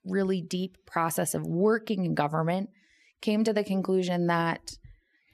really deep process of working in government came to the conclusion that